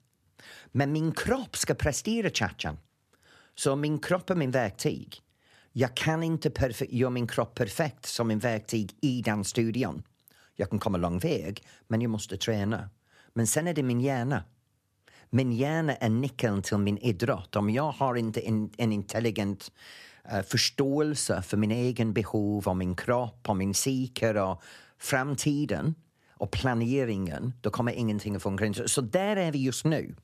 Men min kropp ska prestera cha Så min kropp är min verktyg. Jag kan inte perf- göra min kropp perfekt som en verktyg i dansstudion. Jag kan komma lång väg, men jag måste träna. Men sen är det min hjärna. Min hjärna är nyckeln till min idrott. Om jag har inte har en intelligent uh, förståelse för min egen behov och min kropp och min siker och framtiden och planeringen, då kommer ingenting att fungera. Så där är vi just nu.